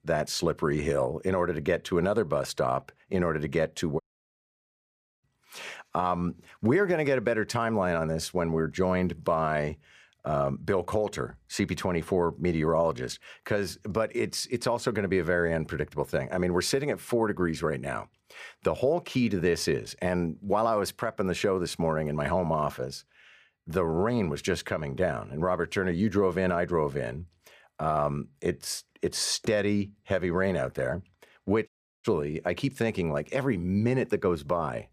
that slippery hill in order to get to another bus stop, in order to get to where Um, we're going to get a better timeline on this when we're joined by um, Bill Coulter, CP24 meteorologist, because, but it's, it's also going to be a very unpredictable thing. I mean, we're sitting at four degrees right now. The whole key to this is, and while I was prepping the show this morning in my home office, the rain was just coming down. And Robert Turner, you drove in, I drove in. Um, it's, it's steady, heavy rain out there, which actually, I keep thinking like every minute that goes by